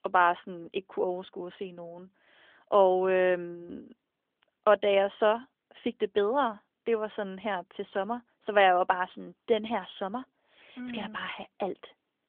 og bare sådan ikke kunne overskue at se nogen. Og, øh, og da jeg så fik det bedre. Det var sådan her til sommer, så var jeg jo bare sådan, den her sommer skal jeg bare have alt